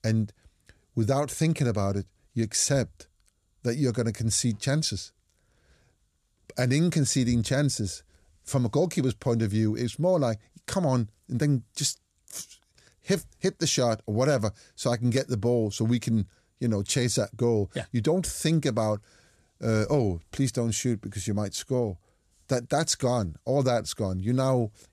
And without thinking about it, you accept that you're going to concede chances. And in conceding chances, from a goalkeeper's point of view, it's more like, come on, and then just hit, hit the shot or whatever so I can get the ball so we can. You know, chase that goal. Yeah. You don't think about, uh, oh, please don't shoot because you might score. That that's gone. All that's gone. You now